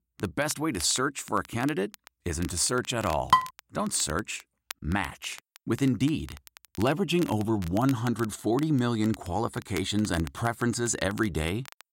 the best way to search for a candidate isn't to search at all. Don't search, match. With Indeed, leveraging over 140 million qualifications and preferences every day,